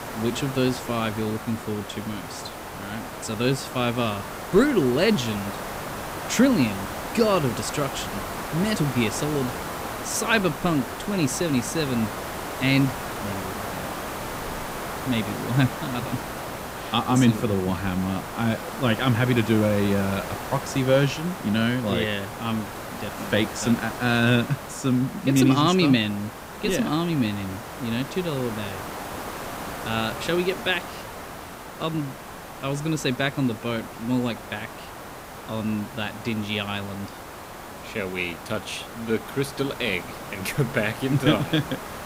which of those five you're looking forward to most. All right. So those five are Brutal Legend, Trillion, God of Destruction, Metal Gear Solid, Cyberpunk 2077, and maybe Warhammer. maybe Warhammer. I don't know. I- I'm we'll in for the going. Warhammer. I like. I'm happy to do a uh, a proxy version. You know, like yeah. I'm definitely fake for some that. A- uh some get some army stuff. men. Get yeah. some army men in, you know, $2 a bag. Uh Shall we get back on... I was going to say back on the boat, but more like back on that dingy island. Shall we touch the crystal egg and go back in time?